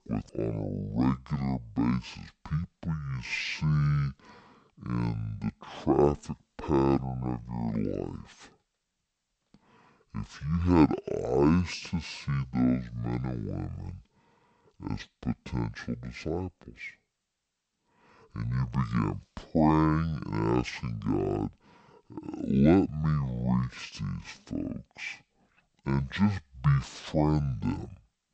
with on a regular basis, people you see in the traffic pattern of your life. If you had eyes to see those men and women as potential disciples, and you began praying and asking God, Let me reach these folks. And just befriend them